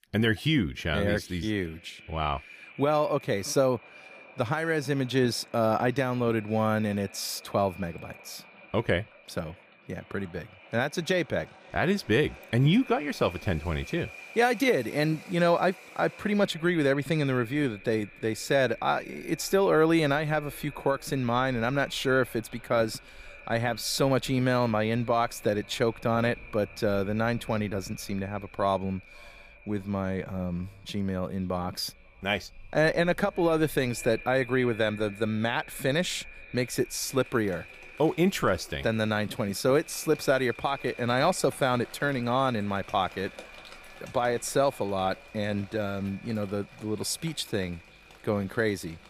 and they're huge huh? they're huge these, wow well okay so the high-res images uh i downloaded one and it's 12 megabytes okay so yeah pretty big and that's a jpeg that is big and you got yourself a ten twenty two. yeah i did and you know i i pretty much agree with everything in the review that they they said i it's still early and i have a few quirks in mind and i'm not sure if it's because I have so much email in my inbox that it choked on it, but uh, the 920 doesn't seem to have a problem with my um, Gmail inbox. Nice, and, and a couple other things that I agree with them: the the matte finish makes it slipperier. Oh, interesting. Than the 920, so it slips out of your pocket. And I also found it turning on in my pocket by itself a lot, and um, you know the the little speech thing going crazy.